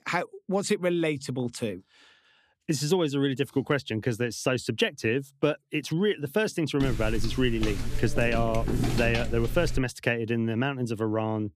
how. What's it relatable to? This is always a really difficult question because it's so subjective. But it's re- the first thing to remember about is it's really lean because they are they are, they were first domesticated in the mountains of Iran